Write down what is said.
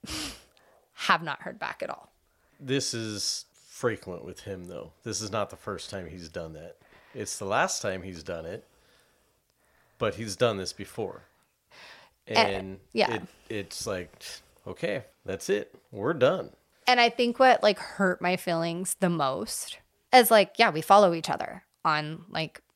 have not heard back at all this is frequent with him though this is not the first time he's done that it's the last time he's done it but he's done this before and, and yeah. it, it's like okay that's it we're done and i think what like hurt my feelings the most is like yeah we follow each other on like